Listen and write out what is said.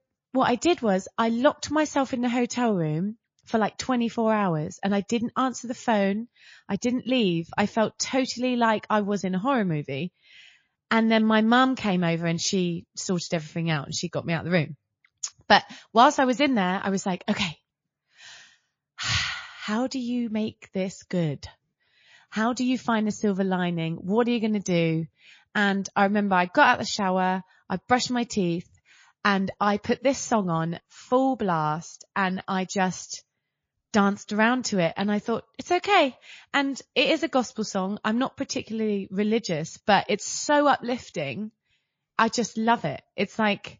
what I did was I locked myself in the hotel room for like 24 hours and i didn't answer the phone i didn't leave i felt totally like i was in a horror movie and then my mum came over and she sorted everything out and she got me out of the room but whilst i was in there i was like okay how do you make this good how do you find the silver lining what are you going to do and i remember i got out of the shower i brushed my teeth and i put this song on full blast and i just Danced around to it and I thought, it's okay. And it is a gospel song. I'm not particularly religious, but it's so uplifting. I just love it. It's like,